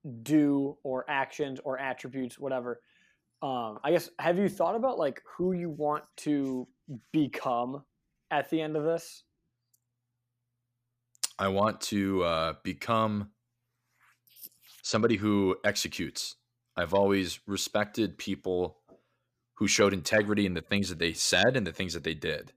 do or actions or attributes whatever um, i guess have you thought about like who you want to become at the end of this i want to uh, become somebody who executes i've always respected people who showed integrity in the things that they said and the things that they did